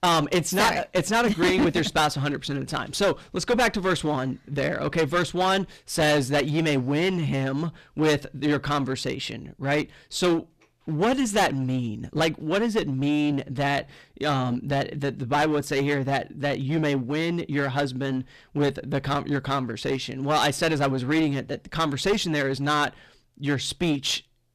um, it's Sorry. not it's not agreeing with your spouse 100% of the time so let's go back to verse 1 there okay verse 1 says that you may win him with your conversation right so what does that mean? Like, what does it mean that um, that that the Bible would say here that that you may win your husband with the com- your conversation? Well, I said as I was reading it that the conversation there is not your speech